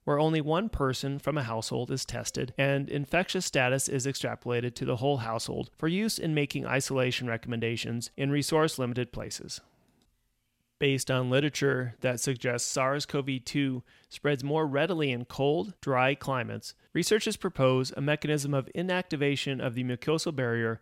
where only one person from a household is tested and infectious status is extrapolated to the whole household for use in making isolation recommendations in resource limited places. Based on literature that suggests SARS CoV 2 spreads more readily in cold, dry climates, researchers propose a mechanism of inactivation of the mucosal barrier